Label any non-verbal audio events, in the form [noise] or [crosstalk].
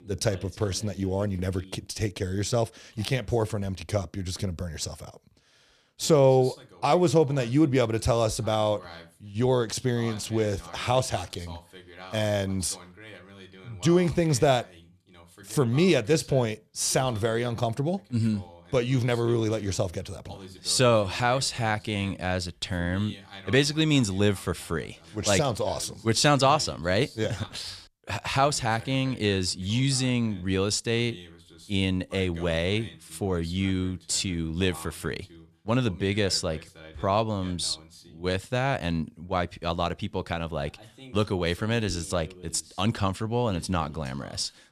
the type of person that you are, and you never to take care of yourself. You can't pour for an empty cup. You're just going to burn yourself out. So, I was hoping that you would be able to tell us about your experience with house hacking and doing things that, for me at this point, sound very uncomfortable, mm-hmm. but you've never really let yourself get to that point. So, house hacking as a term, it basically means live for free, which like, sounds awesome. Which sounds awesome, right? Yeah. [laughs] house hacking is using real estate in a way for you to live for free. One of the biggest like problems with that and why a lot of people kind of like look away from it is it's like it's uncomfortable and it's not glamorous.